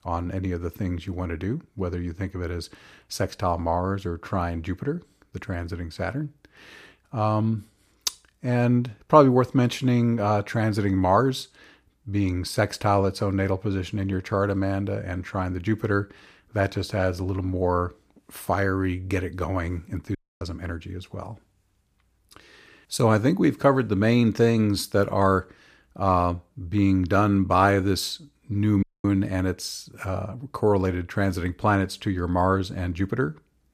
on any of the things you want to do, whether you think of it as Sextile Mars or Trine Jupiter, the transiting Saturn. Um, and probably worth mentioning, uh, transiting Mars. Being sextile, its own natal position in your chart, Amanda, and trying the Jupiter, that just has a little more fiery, get it going enthusiasm energy as well. So I think we've covered the main things that are uh, being done by this new moon and its uh, correlated transiting planets to your Mars and Jupiter,